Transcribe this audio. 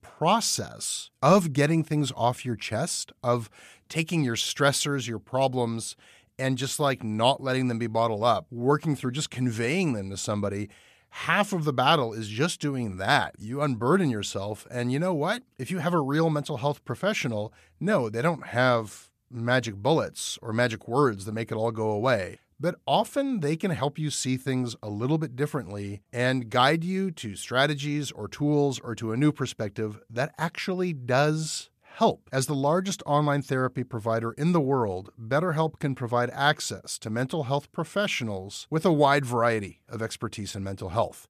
process of getting things off your chest, of taking your stressors, your problems, and just like not letting them be bottled up, working through just conveying them to somebody, half of the battle is just doing that. You unburden yourself. And you know what? If you have a real mental health professional, no, they don't have magic bullets or magic words that make it all go away. But often they can help you see things a little bit differently and guide you to strategies or tools or to a new perspective that actually does help. As the largest online therapy provider in the world, BetterHelp can provide access to mental health professionals with a wide variety of expertise in mental health.